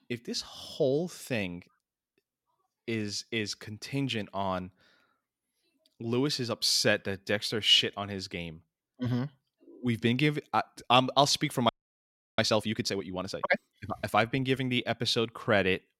if this whole thing is is contingent on Lewis is upset that Dexter shit on his game, mm-hmm. we've been giving. I'll speak for myself. You could say what you want to say. Okay. If I've been giving the episode credit.